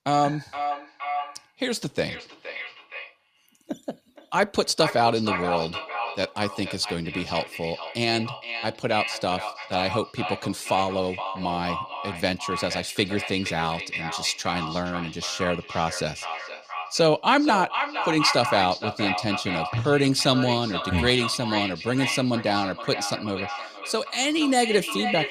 here's the thing. I put stuff out in the world that I think is going to be helpful and. I put out stuff that I hope people can follow my adventures as I figure things out and just try and learn and just share the process. So I'm not putting stuff out with the intention of hurting someone or degrading mm-hmm. someone or bringing someone down or putting something over. So any negative feedback